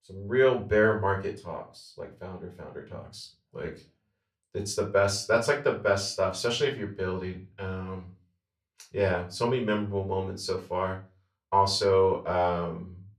some real bear market talks like founder founder talks like it's the best that's like the best stuff especially if you're building um yeah, so many memorable moments so far. Also, um,